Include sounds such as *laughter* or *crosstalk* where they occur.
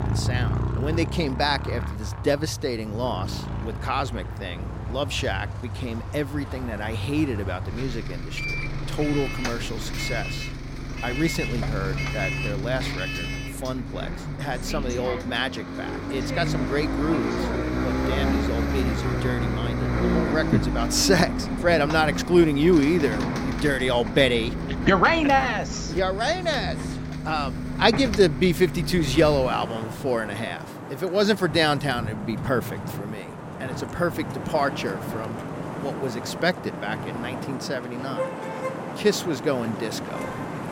and sound. And when they came back after this devastating loss with Cosmic Thing, Love Shack became everything that I hated. About the music industry, total commercial success. I recently heard that their last record, Funplex, had some of the old magic back. It's got some great grooves, but damn, these old biddies are dirty-minded. The whole record's *laughs* about sex. Fred, I'm not excluding you either. You dirty old biddy, Uranus, Uranus. Um, I give the B52s' Yellow album a four and a half. If it wasn't for Downtown, it'd be perfect for me, and it's a perfect departure from. What was expected back in 1979? Kiss was going disco.